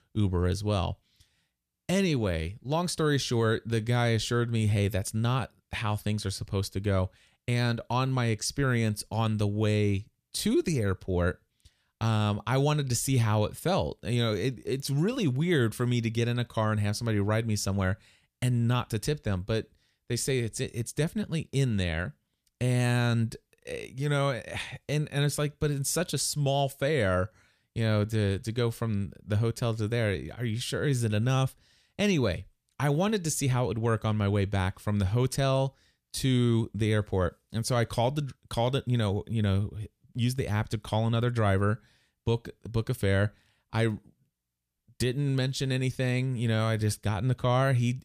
Uber as well anyway long story short the guy assured me hey that's not how things are supposed to go and on my experience on the way to the airport um, I wanted to see how it felt you know it, it's really weird for me to get in a car and have somebody ride me somewhere and not to tip them but they say it's it's definitely in there and you know and and it's like but in such a small fair, you know to, to go from the hotel to there are you sure is it enough anyway i wanted to see how it would work on my way back from the hotel to the airport and so i called the called it you know you know used the app to call another driver book book a fare i didn't mention anything you know i just got in the car he